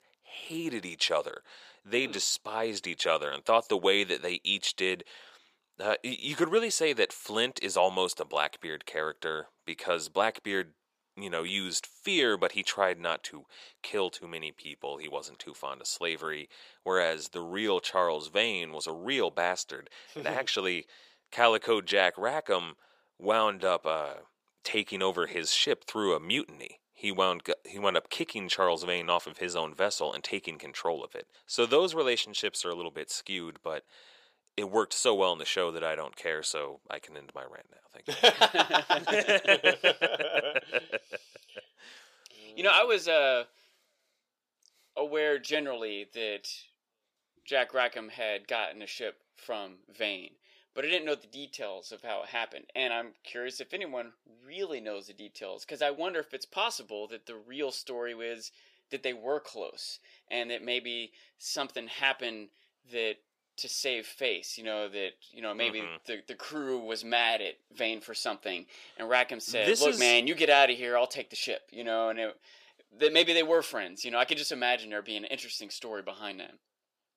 hated each other. They despised each other and thought the way that they each did uh, you could really say that Flint is almost a Blackbeard character because Blackbeard, you know, used fear, but he tried not to kill too many people. He wasn't too fond of slavery. Whereas the real Charles Vane was a real bastard, and actually, Calico Jack Rackham wound up uh, taking over his ship through a mutiny. He wound he wound up kicking Charles Vane off of his own vessel and taking control of it. So those relationships are a little bit skewed, but it worked so well in the show that i don't care so i can end my rant now thank you you know i was uh, aware generally that jack rackham had gotten a ship from vane but i didn't know the details of how it happened and i'm curious if anyone really knows the details because i wonder if it's possible that the real story was that they were close and that maybe something happened that to save face, you know that you know maybe mm-hmm. the the crew was mad at Vane for something, and Rackham said, this "Look, is... man, you get out of here. I'll take the ship." You know, and it, that maybe they were friends. You know, I could just imagine there being an interesting story behind that.